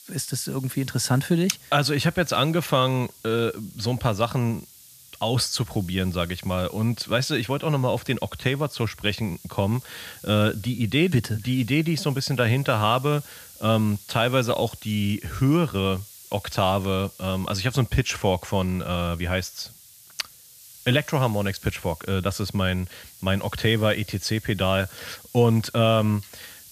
Ist es irgendwie interessant für dich? Also ich habe jetzt angefangen, äh, so ein paar Sachen auszuprobieren, sage ich mal. Und, weißt du, ich wollte auch noch mal auf den Octaver zu sprechen kommen. Äh, die Idee, Bitte. Die, Bitte. die Idee, die ich so ein bisschen dahinter habe, ähm, teilweise auch die höhere. Oktave. Also ich habe so einen Pitchfork von, wie heißt es, Pitchfork, das ist mein, mein Oktaver-ETC-Pedal und